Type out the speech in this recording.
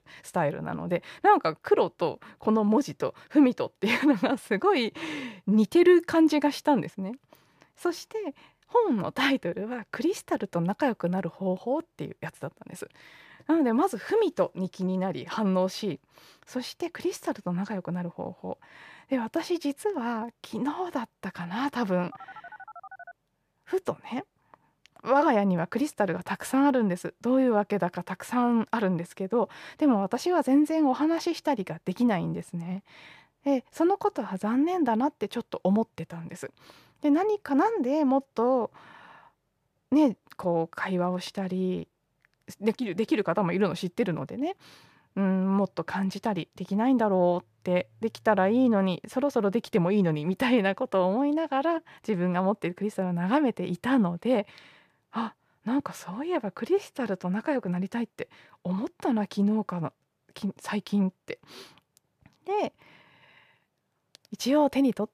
スタイルなのでなんか黒とこの文字と「ふみと」っていうのがすごい似てる感じがしたんですね。そして本のタイトルはクリスタルと仲良くなる方法っっていうやつだたんですなのでまず「ふみと」に気になり反応しそして「クリスタルと仲良くなる方法」で私実は昨日だったかな多分ふとね「我が家にはクリスタルがたくさんあるんです」どういうわけだかたくさんあるんですけどでも私は全然お話ししたりができないんですね。えそのこととは残念だなっっっててちょっと思ってたんですで何かなんでもっと、ね、こう会話をしたりでき,るできる方もいるの知ってるのでねうんもっと感じたりできないんだろうってできたらいいのにそろそろできてもいいのにみたいなことを思いながら自分が持っているクリスタルを眺めていたのであなんかそういえばクリスタルと仲良くなりたいって思ったな昨日かな最近って。で一応手に取